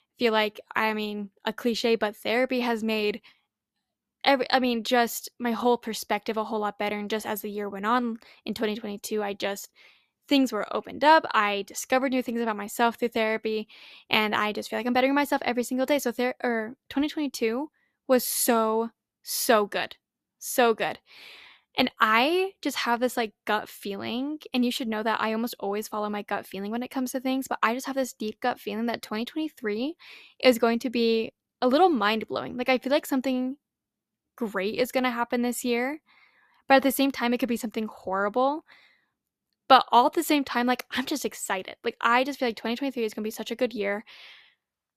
feel like i mean a cliche but therapy has made Every, I mean, just my whole perspective, a whole lot better. And just as the year went on in twenty twenty two, I just things were opened up. I discovered new things about myself through therapy, and I just feel like I'm bettering myself every single day. So, there, er, twenty twenty two was so, so good, so good. And I just have this like gut feeling, and you should know that I almost always follow my gut feeling when it comes to things. But I just have this deep gut feeling that twenty twenty three is going to be a little mind blowing. Like I feel like something great is going to happen this year but at the same time it could be something horrible but all at the same time like i'm just excited like i just feel like 2023 is going to be such a good year